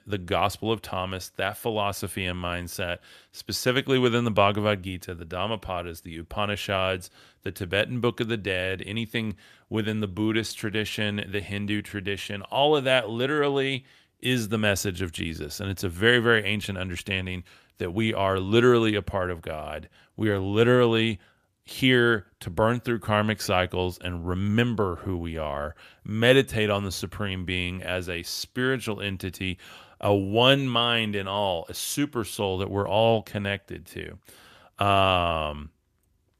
the Gospel of Thomas, that philosophy and mindset, specifically within the Bhagavad Gita, the Dhammapadas, the Upanishads, the Tibetan Book of the Dead, anything. Within the Buddhist tradition, the Hindu tradition, all of that literally is the message of Jesus. And it's a very, very ancient understanding that we are literally a part of God. We are literally here to burn through karmic cycles and remember who we are, meditate on the Supreme Being as a spiritual entity, a one mind in all, a super soul that we're all connected to. Um,